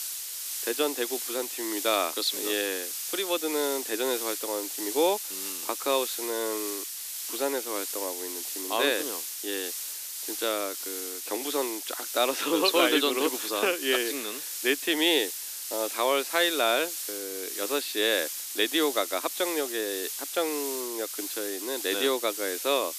대전 대구 부산 팀입니다. 그렇습니다. 예. 프리버드는 대전에서 활동하는 팀이고 음. 바크하우스는 부산에서 활동하고 있는 팀인데 아, 그렇군요. 예. 진짜 그 경부선 쫙 따라서 그, 서울 대전 대구 부산 예, 딱 찍는 네 팀이 어, 4월 4일 날그 6시에 레디오가가 합정역에 합정역 근처에 있는 레디오가가에서